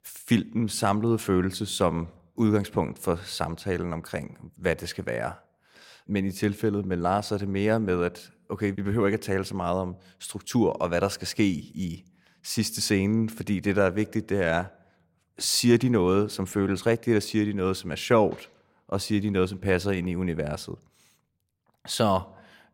filmen samlede følelse som udgangspunkt for samtalen omkring, hvad det skal være. Men i tilfældet med Lars så er det mere med, at okay, vi behøver ikke at tale så meget om struktur og hvad der skal ske i sidste scene, fordi det, der er vigtigt, det er, siger de noget, som føles rigtigt, og siger de noget, som er sjovt, og siger de noget, som passer ind i universet. Så